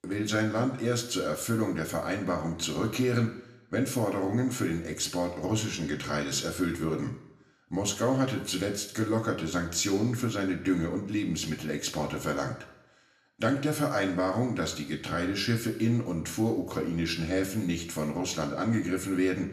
will sein Land erst zur Erfüllung der Vereinbarung zurückkehren, wenn Forderungen für den Export russischen Getreides erfüllt würden. Moskau hatte zuletzt gelockerte Sanktionen für seine Dünge- und Lebensmittelexporte verlangt. Dank der Vereinbarung, dass die Getreideschiffe in und vor ukrainischen Häfen nicht von Russland angegriffen werden,